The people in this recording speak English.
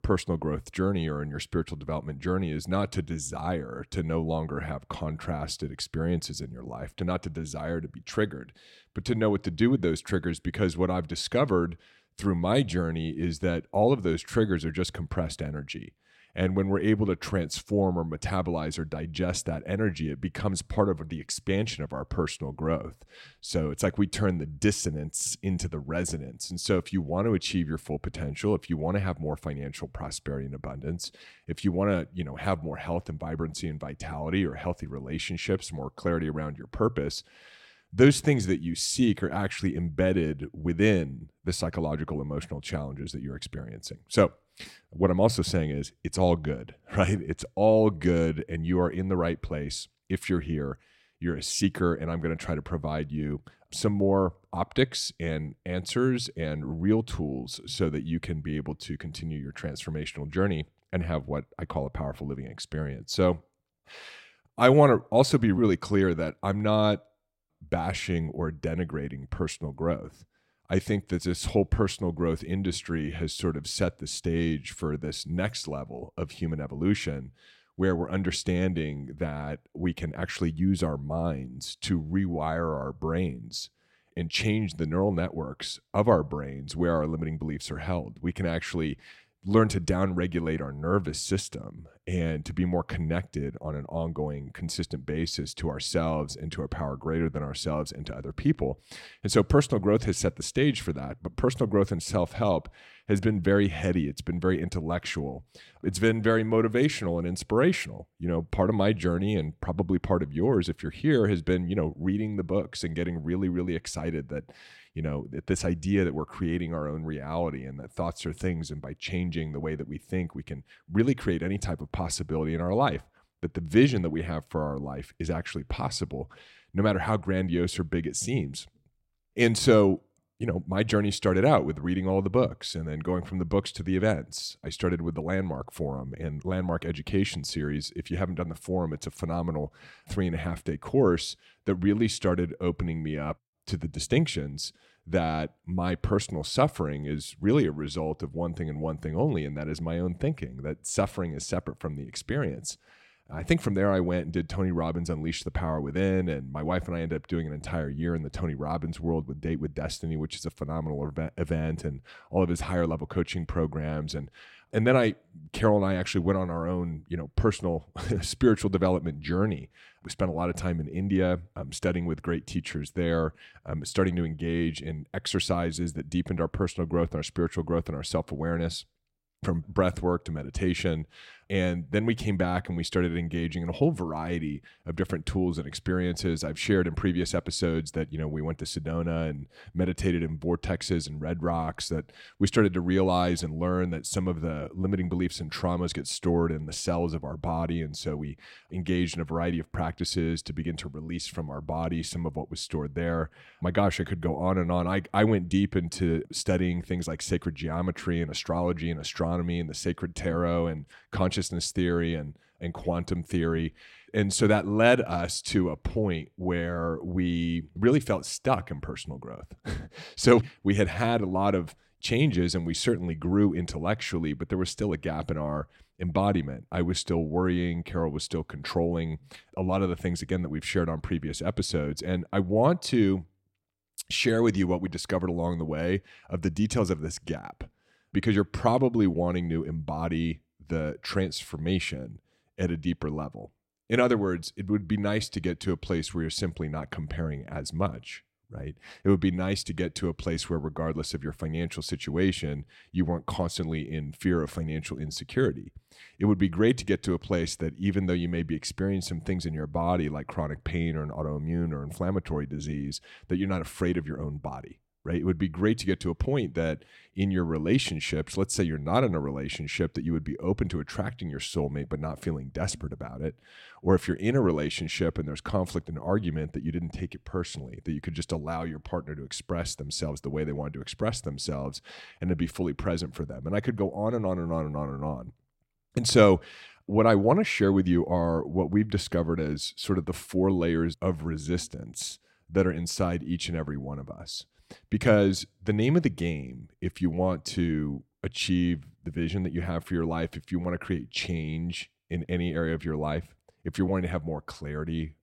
personal growth journey or in your spiritual development journey is not to desire to no longer have contrasted experiences in your life to not to desire to be triggered but to know what to do with those triggers because what i've discovered through my journey is that all of those triggers are just compressed energy and when we're able to transform or metabolize or digest that energy it becomes part of the expansion of our personal growth so it's like we turn the dissonance into the resonance and so if you want to achieve your full potential if you want to have more financial prosperity and abundance if you want to you know have more health and vibrancy and vitality or healthy relationships more clarity around your purpose those things that you seek are actually embedded within the psychological emotional challenges that you're experiencing so what I'm also saying is, it's all good, right? It's all good. And you are in the right place if you're here. You're a seeker. And I'm going to try to provide you some more optics and answers and real tools so that you can be able to continue your transformational journey and have what I call a powerful living experience. So I want to also be really clear that I'm not bashing or denigrating personal growth. I think that this whole personal growth industry has sort of set the stage for this next level of human evolution, where we're understanding that we can actually use our minds to rewire our brains and change the neural networks of our brains where our limiting beliefs are held. We can actually. Learn to downregulate our nervous system and to be more connected on an ongoing, consistent basis to ourselves and to a power greater than ourselves and to other people. And so personal growth has set the stage for that. But personal growth and self-help has been very heady. It's been very intellectual. It's been very motivational and inspirational. You know, part of my journey and probably part of yours, if you're here, has been, you know, reading the books and getting really, really excited that. You know, that this idea that we're creating our own reality and that thoughts are things. And by changing the way that we think, we can really create any type of possibility in our life, that the vision that we have for our life is actually possible, no matter how grandiose or big it seems. And so, you know, my journey started out with reading all the books and then going from the books to the events. I started with the Landmark Forum and Landmark Education Series. If you haven't done the forum, it's a phenomenal three and a half day course that really started opening me up to the distinctions that my personal suffering is really a result of one thing and one thing only and that is my own thinking that suffering is separate from the experience i think from there i went and did tony robbins unleash the power within and my wife and i ended up doing an entire year in the tony robbins world with date with destiny which is a phenomenal event and all of his higher level coaching programs and and then i carol and i actually went on our own you know personal spiritual development journey we spent a lot of time in india um, studying with great teachers there um, starting to engage in exercises that deepened our personal growth and our spiritual growth and our self-awareness from breath work to meditation and then we came back and we started engaging in a whole variety of different tools and experiences. I've shared in previous episodes that, you know, we went to Sedona and meditated in vortexes and red rocks, that we started to realize and learn that some of the limiting beliefs and traumas get stored in the cells of our body. And so we engaged in a variety of practices to begin to release from our body some of what was stored there. My gosh, I could go on and on. I, I went deep into studying things like sacred geometry and astrology and astronomy and the sacred tarot and conscious. Consciousness theory and, and quantum theory. And so that led us to a point where we really felt stuck in personal growth. so we had had a lot of changes and we certainly grew intellectually, but there was still a gap in our embodiment. I was still worrying. Carol was still controlling a lot of the things, again, that we've shared on previous episodes. And I want to share with you what we discovered along the way of the details of this gap, because you're probably wanting to embody the transformation at a deeper level in other words it would be nice to get to a place where you're simply not comparing as much right it would be nice to get to a place where regardless of your financial situation you weren't constantly in fear of financial insecurity it would be great to get to a place that even though you may be experiencing some things in your body like chronic pain or an autoimmune or inflammatory disease that you're not afraid of your own body Right? It would be great to get to a point that in your relationships, let's say you're not in a relationship, that you would be open to attracting your soulmate, but not feeling desperate about it. Or if you're in a relationship and there's conflict and argument, that you didn't take it personally, that you could just allow your partner to express themselves the way they wanted to express themselves and to be fully present for them. And I could go on and on and on and on and on. And so, what I want to share with you are what we've discovered as sort of the four layers of resistance that are inside each and every one of us. Because the name of the game, if you want to achieve the vision that you have for your life, if you want to create change in any area of your life, if you're wanting to have more clarity